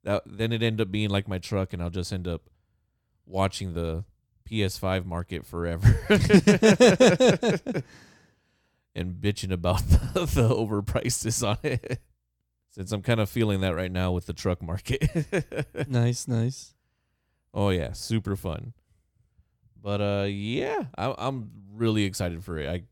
Then it end up being like my truck, and I'll just end up watching the PS Five market forever, and bitching about the, the overprices on it. Since I'm kind of feeling that right now with the truck market. nice, nice. Oh yeah, super fun. But uh yeah, I, I'm really excited for it. I.